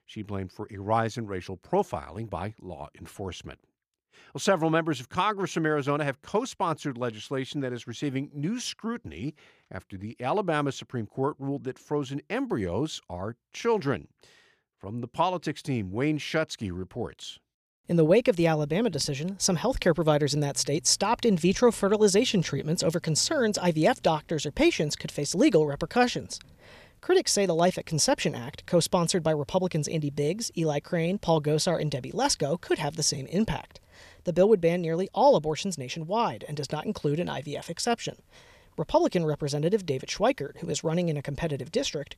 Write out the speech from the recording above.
she blamed for a rise in racial profiling by law enforcement. Well, several members of Congress from Arizona have co-sponsored legislation that is receiving new scrutiny after the Alabama Supreme Court ruled that frozen embryos are children. From the politics team, Wayne Shutsky reports. In the wake of the Alabama decision, some health care providers in that state stopped in vitro fertilization treatments over concerns IVF doctors or patients could face legal repercussions. Critics say the Life at Conception Act, co-sponsored by Republicans Andy Biggs, Eli Crane, Paul Gosar, and Debbie Lesko, could have the same impact. The bill would ban nearly all abortions nationwide and does not include an IVF exception. Republican Representative David Schweikert, who is running in a competitive district,